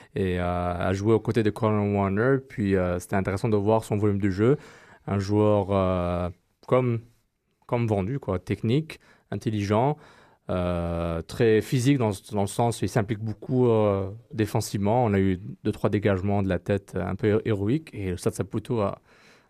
et euh, a joué aux côtés de Colin Warner, puis euh, c'était intéressant de voir son volume de jeu, un joueur euh, comme, comme vendu, quoi. technique, intelligent, euh, très physique dans, dans le sens où il s'implique beaucoup euh, défensivement, on a eu 2-3 dégagements de la tête un peu héroïques, et le stade Saputo a...